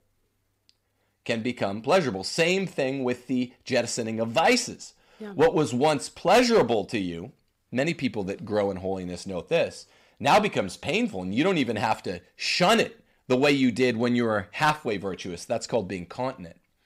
can become pleasurable. Same thing with the jettisoning of vices. Yeah. What was once pleasurable to you, many people that grow in holiness note this, now becomes painful, and you don't even have to shun it. The way you did when you were halfway virtuous. That's called being continent.